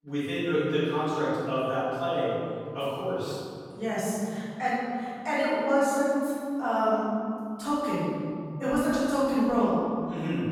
within the, the construct of that play of course yes and and it wasn't um token it wasn't a token role Mm-hmm.